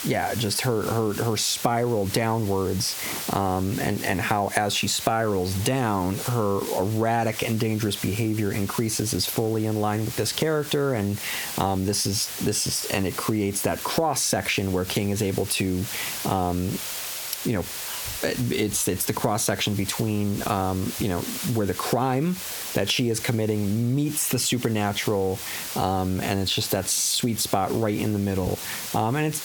yeah just her, her, her spiral downwards um, and, and how as she spirals down her erratic and dangerous behavior increases is fully in line with this character and um, this is this is and it creates that cross section where king is able to um, you know it's it's the cross section between um, you know where the crime that she is committing meets the supernatural, um, and it's just that sweet spot right in the middle. Um, and it's,